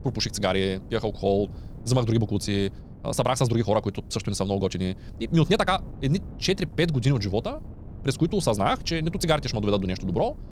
пропуших цигари, пиях алкохол, замах други бокуци, събрах с други хора, които също не са много гочени. И ми отне така едни 4-5 години от живота, през които осъзнах, че нито цигарите ще ме доведат до нещо добро,